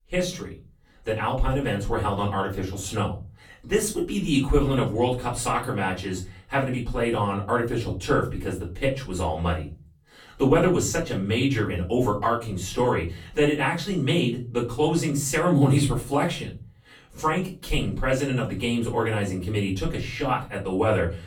history that alpine events were held on artificial snow. This would be the equivalent of World Cup soccer matches having to be played on artificial turf because the pitch was all muddy. The weather was such a major and overarching story that it actually made the closing ceremonies reflection frank king president of the games organizing committee took a shot at the weather